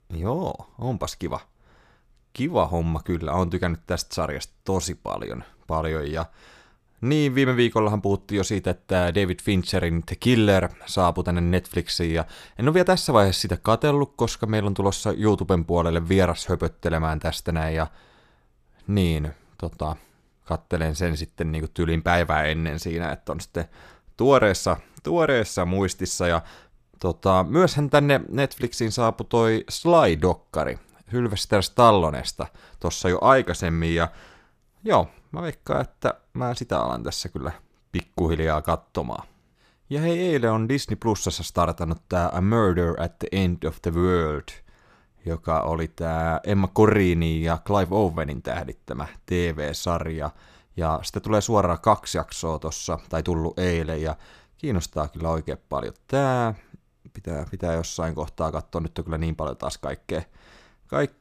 Joo, onpas kiva. Kiva homma kyllä. Olen tykännyt tästä sarjasta tosi paljon. paljon ja niin, viime viikollahan puhuttiin jo siitä, että David Fincherin The Killer saapui tänne Netflixiin. Ja en ole vielä tässä vaiheessa sitä katellut, koska meillä on tulossa YouTuben puolelle vieras höpöttelemään tästä näin. Ja niin, tota, kattelen sen sitten niin tylin päivää ennen siinä, että on sitten tuoreessa, tuoreessa muistissa. Ja myös tota, myöshän tänne Netflixiin saapui toi Sly Dokkari, Hylvester Stallonesta, tossa jo aikaisemmin, ja joo, mä veikkaan, että mä sitä alan tässä kyllä pikkuhiljaa katsomaan. Ja hei, eilen on Disney Plusassa startannut tää A Murder at the End of the World, joka oli tää Emma Corini ja Clive Owenin tähdittämä TV-sarja, ja sitä tulee suoraan kaksi jaksoa tossa, tai tullu eilen, ja Kiinnostaa kyllä oikein paljon tää. Pitää, pitää, jossain kohtaa katsoa. Nyt on kyllä niin paljon taas kaikkea,